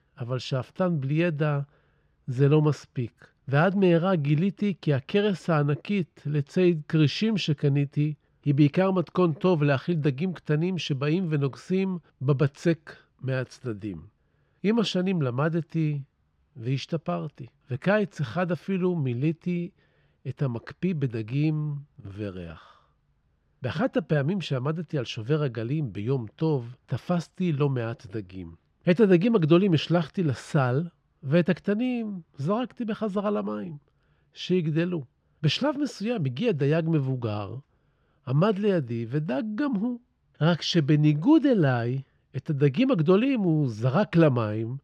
אבל שאפתן בלי ידע זה לא מספיק, ועד מהרה גיליתי כי הקרס הענקית לצייד קרישים שקניתי היא בעיקר מתכון טוב להכיל דגים קטנים שבאים ונוגסים בבצק מהצדדים. עם השנים למדתי והשתפרתי, וקיץ אחד אפילו מילאתי את המקפיא בדגים וריח. באחת הפעמים שעמדתי על שובר הגלים ביום טוב, תפסתי לא מעט דגים. את הדגים הגדולים השלכתי לסל, ואת הקטנים זרקתי בחזרה למים, שיגדלו. בשלב מסוים הגיע דייג מבוגר, עמד לידי, ודג גם הוא. רק שבניגוד אליי, את הדגים הגדולים הוא זרק למים,